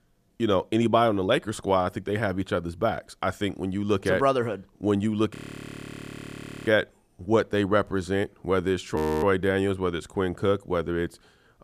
you know anybody on the Lakers squad, I think they have each other's backs. I think when you look it's at a brotherhood, when you look at what they represent, whether it's Troy Daniels, whether it's Quinn Cook, whether it's